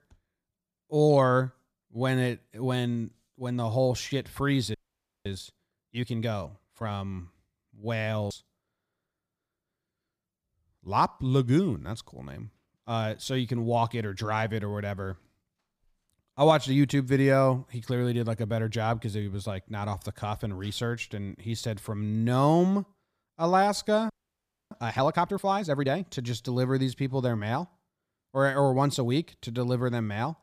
or when it when when the whole shit freezes, you can go from Wales Lop Lagoon. That's a cool name. Uh, so you can walk it or drive it or whatever. I watched a YouTube video. He clearly did like a better job because he was like not off the cuff and researched. And he said from Nome, Alaska, a helicopter flies every day to just deliver these people their mail, or or once a week to deliver them mail.